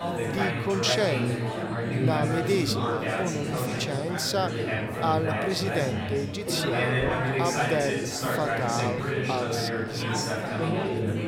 di concedere la medesima onorificenza al presidente egiziano Abdel Fattah al-Sisi,